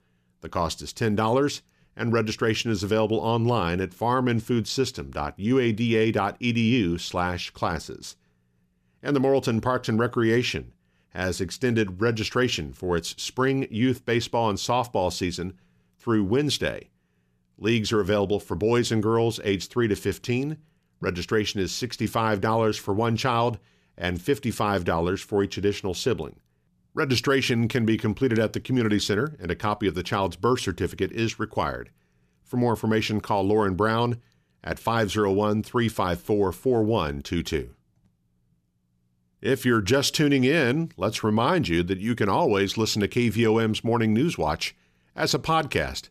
the cost is $10 and registration is available online at farmandfoodsystem.uada.edu slash classes and the morrilton parks and recreation has extended registration for its spring youth baseball and softball season through wednesday leagues are available for boys and girls aged 3 to 15 Registration is $65 for one child and $55 for each additional sibling. Registration can be completed at the community center, and a copy of the child's birth certificate is required. For more information, call Lauren Brown at 501 354 4122. If you're just tuning in, let's remind you that you can always listen to KVOM's Morning News Watch as a podcast.